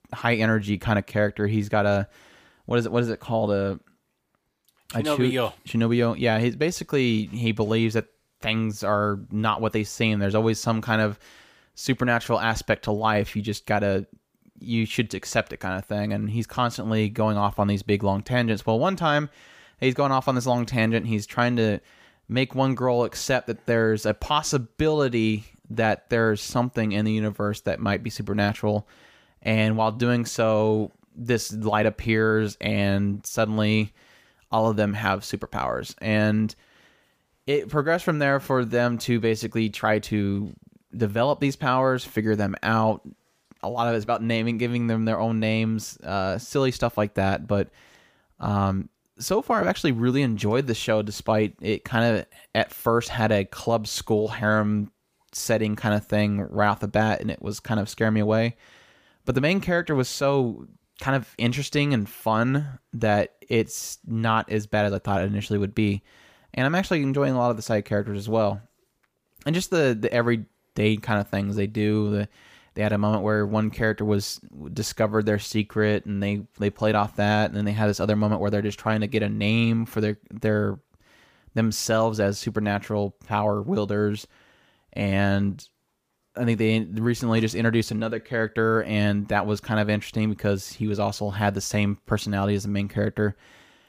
high energy kind of character he's got a what is it what is it called a shinobi ch- yeah he's basically he believes that things are not what they seem there's always some kind of supernatural aspect to life, you just gotta you should accept it kind of thing. And he's constantly going off on these big long tangents. Well, one time he's going off on this long tangent. He's trying to make one girl accept that there's a possibility that there's something in the universe that might be supernatural. And while doing so, this light appears and suddenly all of them have superpowers. And it progressed from there for them to basically try to Develop these powers, figure them out. A lot of it's about naming, giving them their own names, uh, silly stuff like that. But um, so far, I've actually really enjoyed the show, despite it kind of at first had a club school harem setting kind of thing right off the bat, and it was kind of scaring me away. But the main character was so kind of interesting and fun that it's not as bad as I thought it initially would be. And I'm actually enjoying a lot of the side characters as well. And just the, the every they kind of things they do they had a moment where one character was discovered their secret and they they played off that and then they had this other moment where they're just trying to get a name for their their themselves as supernatural power wielders and i think they recently just introduced another character and that was kind of interesting because he was also had the same personality as the main character